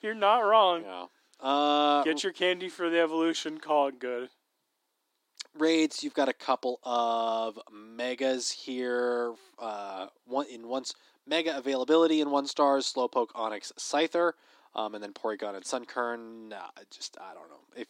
you're not wrong yeah. uh, get your candy for the evolution call it good raids you've got a couple of megas here uh, one in once mega availability in one stars. slowpoke onyx scyther um, and then porygon and Sunkern. i nah, just i don't know if